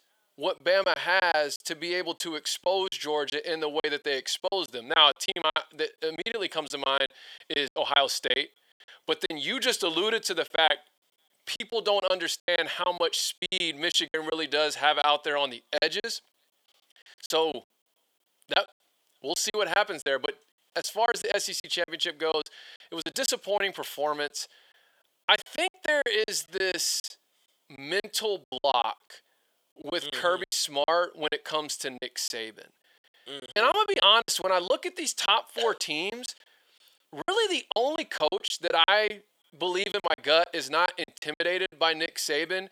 what bama has to be able to expose georgia in the way that they expose them now a team I, that immediately comes to mind is ohio state but then you just alluded to the fact people don't understand how much speed michigan really does have out there on the edges so that we'll see what happens there but as far as the sec championship goes it was a disappointing performance i think there is this mental block with Kirby mm-hmm. Smart when it comes to Nick Saban. Mm-hmm. And I'm going to be honest, when I look at these top 4 teams, really the only coach that I believe in my gut is not intimidated by Nick Saban